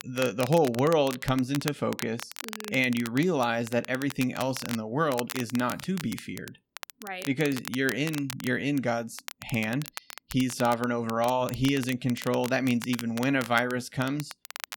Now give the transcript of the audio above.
the, the whole world comes into focus mm-hmm. and you realize that everything else in the world is not to be feared. Right. Because you're in you're in God's hand. He's sovereign over all. He is in control. That means even when a virus comes,